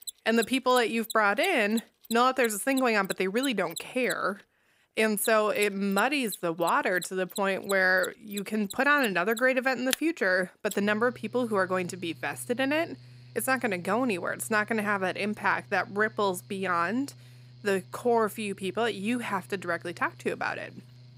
and the people that you've brought in know that there's a thing going on but they really don't care and so it muddies the water to the point where you can put on another great event in the future but the number of people who are going to be vested in it it's not going to go anywhere. It's not going to have that impact that ripples beyond the core few people that you have to directly talk to about it.